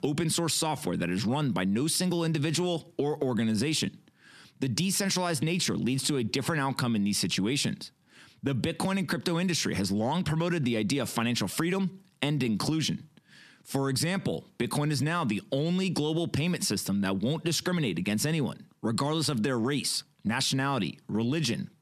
open source software that is run by no single individual or organization. The decentralized nature leads to a different outcome in these situations. The Bitcoin and crypto industry has long promoted the idea of financial freedom and inclusion. For example, Bitcoin is now the only global payment system that won't discriminate against anyone, regardless of their race, nationality, religion,